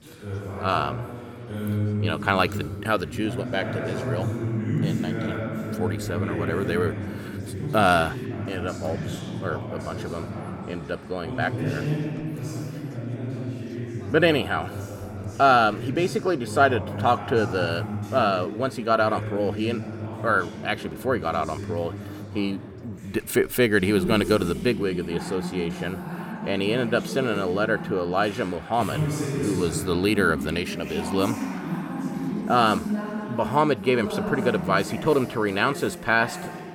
Um... You know, kind of like the how the Jews went back to Israel in 1947 or whatever. They were, uh, ended up all just, or a bunch of them ended up going back there. But anyhow, um, he basically decided to talk to the, uh, once he got out on parole, he, in, or actually before he got out on parole, he d- f- figured he was going to go to the bigwig of the association. And he ended up sending a letter to Elijah Muhammad, who was the leader of the Nation of Islam. Um, Muhammad gave him some pretty good advice He told him to renounce his past